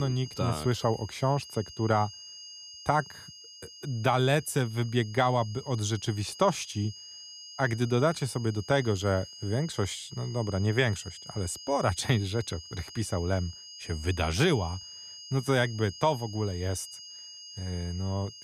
nikt tak. nie słyszał o książce, która tak dalece wybiegałaby od rzeczywistości. A gdy dodacie sobie do tego, że większość, no dobra, nie większość, ale spora część rzeczy, o których pisał Lem, się wydarzyła, no to jakby to w ogóle jest no,